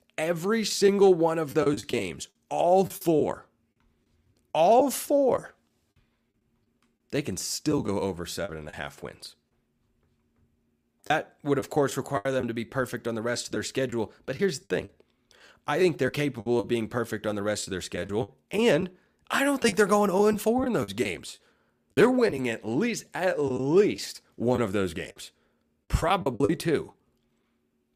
every single one of those games, all four, all four, they can still go over seven and a half wins. That would, of course, require them to be perfect on the rest of their schedule. But here's the thing. I think they're capable of being perfect on the rest of their schedule. And I don't think they're going 0 4 in those games. They're winning at least at least one of those games. Probably two.